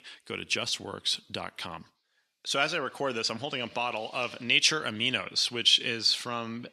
go to justworks.com. So, as I record this, I'm holding a bottle of Nature Aminos, which is from